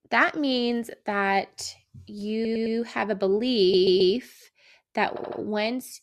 That means that you have a belief that once